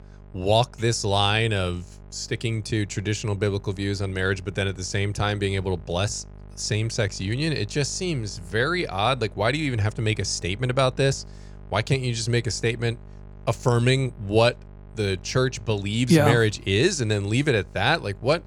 walk this line of sticking to traditional biblical views on marriage, but then at the same time being able to bless same sex union. It just seems very odd. Like, why do you even have to make a statement about this? Why can't you just make a statement affirming what the church believes yeah. marriage is and then leave it at that? Like, what?